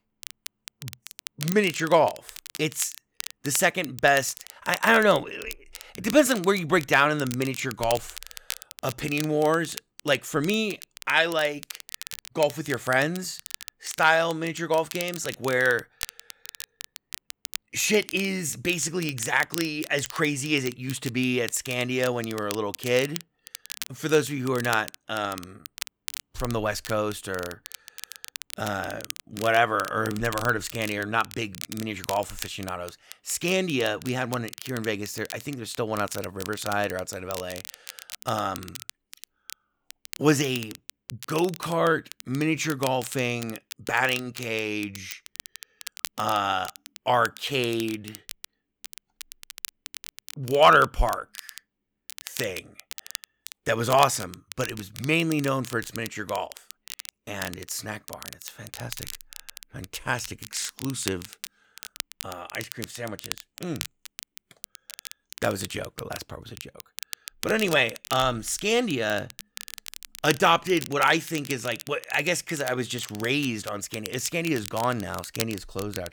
miniature golf. It's the second best. I, I don't know. It depends on where you break down in the miniature golf opinion wars. Like for me, I like golf with your friends style miniature golf games, like where shit is basically exactly as crazy as it used to be at Scandia when you were a little kid. For those of you who are not, um, from the West Coast or uh, whatever, or have never heard of Scandia or not big miniature golf aficionados, Scandia, we had one here in Vegas, I think there's still one outside of Riverside or outside of LA, um, was a Go kart miniature golfing batting cage, uh, arcade water park thing that was awesome, but it was mainly known for its miniature golf and its snack bar and its fantastic, fantastic exclusive uh, ice cream sandwiches. Mm. That was a joke. The last part was a joke, but anyway, um, Scandia adopted what i think is like what i guess cuz i was just raised on scania scania is gone now scania is closed